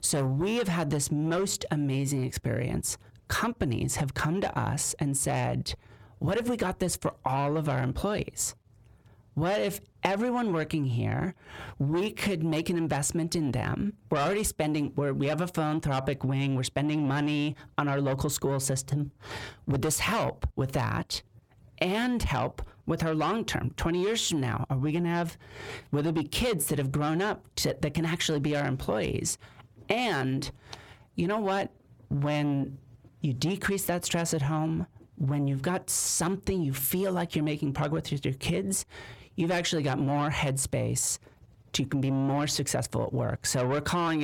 So, we have had this most amazing experience. Companies have come to us and said, What if we got this for all of our employees? What if everyone working here, we could make an investment in them? We're already spending, we're, we have a philanthropic wing, we're spending money on our local school system. Would this help with that and help with our long term? 20 years from now, are we going to have, will there be kids that have grown up to, that can actually be our employees? And you know what? When you decrease that stress at home when you've got something you feel like you're making progress with your kids, you've actually got more headspace to be more successful at work. So we're calling